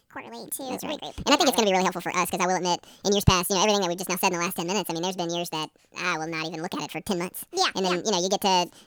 quarterly to right. regroup. And, and I evaluate. think it's going to be really helpful for us cuz I will admit in years past, you know, everything that we've just now said in the last 10 minutes, I mean there's been years that I will not even look at it for 10 months. Yeah. And then, yeah. you know, you get to